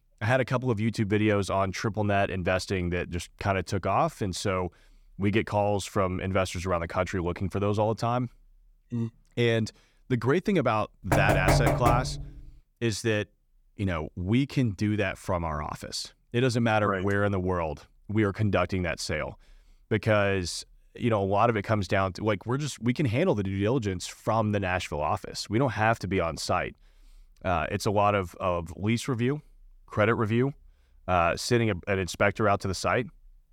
I had a couple of YouTube videos on triple net investing that just kind of took off. And so we get calls from investors around the country looking for those all the time. Mm. And the great thing about that asset class is that, you know, we can do that from our office. It doesn't matter where in the world we are conducting that sale because, you know, a lot of it comes down to like we're just, we can handle the due diligence from the Nashville office. We don't have to be on site. Uh, It's a lot of, of lease review. Credit review, uh, sending a, an inspector out to the site,